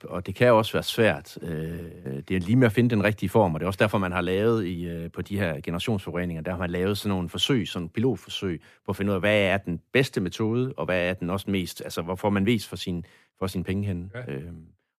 og det kan jo også være svært. Det er lige med at finde den rigtige form, og det er også derfor, man har lavet i, på de her generationsforeninger, der har man lavet sådan nogle forsøg, sådan pilotforsøg, på at finde ud af, hvad er den bedste metode, og hvad er den også mest... Altså, hvor får man vist for sin, for sin penge hen? Ja.